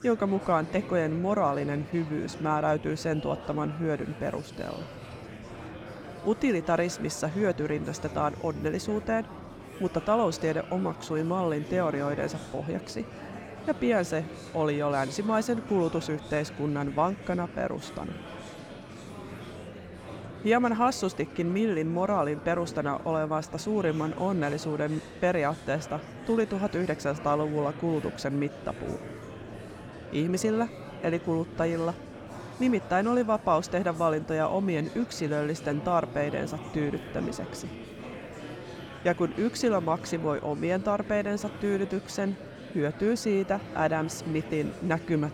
jonka mukaan tekojen moraalinen hyvyys määräytyy sen tuottaman hyödyn perusteella. Utilitarismissa hyöty rinnastetaan onnellisuuteen, mutta taloustiede omaksui mallin teorioidensa pohjaksi, ja pian se oli jo länsimaisen kulutusyhteiskunnan vankkana perustana. Hieman hassustikin millin moraalin perustana olevasta suurimman onnellisuuden periaatteesta tuli 1900-luvulla kulutuksen mittapuu. Ihmisillä eli kuluttajilla nimittäin oli vapaus tehdä valintoja omien yksilöllisten tarpeidensa tyydyttämiseksi. Ja kun yksilö maksimoi omien tarpeidensa tyydytyksen, hyötyy siitä Adam Smithin